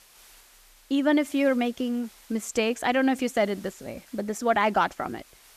even if you're making mistakes, I don't know if you said it this way, but this is what I got from it.